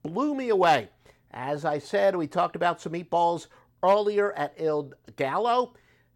blew me away. As I said, we talked about some meatballs earlier at El Gallo.